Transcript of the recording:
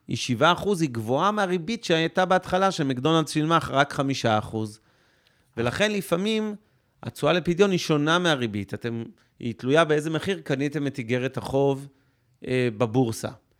היא 7%, אחוז, היא גבוהה מהריבית שהייתה בהתחלה, שמקדונלדס שינמך, רק 5%. אחוז. ולכן לפעמים התשואה לפדיון היא שונה מהריבית. אתם... היא תלויה באיזה מחיר קניתם את איגרת החוב. בבורסה.